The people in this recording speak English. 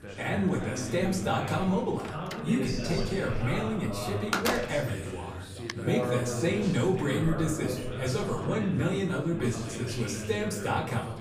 And with the stamps.com mobile app, you can take care of mailing and shipping wherever you are. Make the same no-brainer decision as over 1 million other businesses with stamps.com.